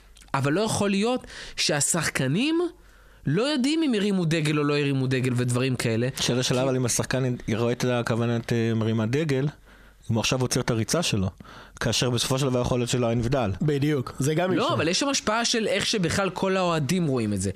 אבל לא יכול להיות שהשחקנים לא יודעים אם הרימו דגל או לא הרימו דגל ודברים כאלה. שאלה שלה, כי... אבל אם השחקן רואה את הכוונת מרימה דגל, הוא עכשיו עוצר את הריצה שלו, כאשר בסופו של דבר יכול להיות שלא היה נבדל. בדיוק, זה גם יושב. לא, משהו. אבל יש שם השפעה של איך שבכלל כל האוהדים רואים את זה,